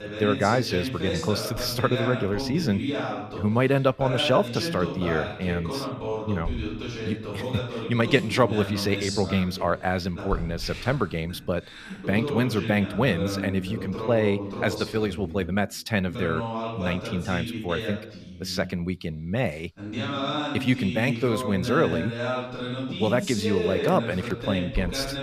There are guys as we're getting close to the start of the regular season who might end up on the shelf to start the year, and you know, you, you might get in trouble if you say April games are as important as September games, but. Banked wins are banked wins. And if you can play, as the Phillies will play the Mets 10 of their 19 times before, I think the second week in May, if you can bank those wins early, well, that gives you a leg up. And if you're playing against